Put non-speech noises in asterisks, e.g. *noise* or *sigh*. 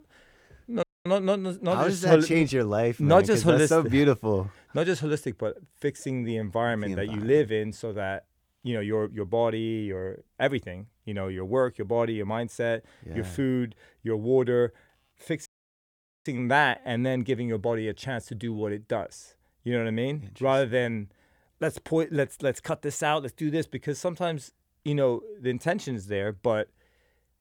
No, not, not, not How does that holi- change your life? Man, not just holistic. That's so beautiful. Not just holistic, but fixing the environment, *laughs* the environment. that you live in so that, you know, your, your body, your everything, you know, your work, your body, your mindset, yeah. your food, your water fixing that and then giving your body a chance to do what it does you know what i mean rather than let's put let's let's cut this out let's do this because sometimes you know the intention is there but